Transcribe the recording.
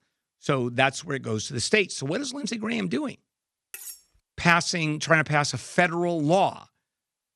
So that's where it goes to the states. So what is Lindsey Graham doing? Passing, trying to pass a federal law,